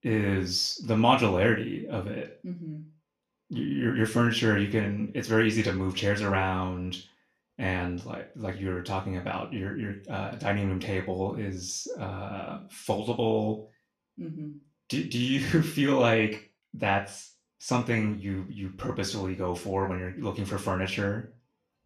is the modularity of it. Mm-hmm. Your your furniture, you can. It's very easy to move chairs around and like, like you were talking about your your uh, dining room table is uh, foldable mm-hmm. do, do you feel like that's something you you purposefully go for when you're looking for furniture